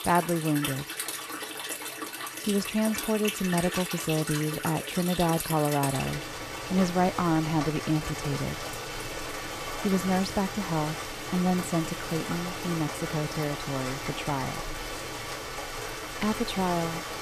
Badly wounded. He was transported to medical facilities at Trinidad, Colorado, and his right arm had to be amputated. He was nursed back to health and then sent to Clayton, New Mexico Territory for trial. At the trial,